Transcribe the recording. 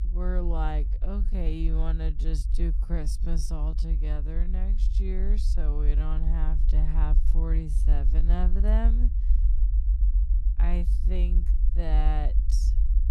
we're like, okay, you want to just do Christmas all together next year so we don't have to have 47 of them? I think that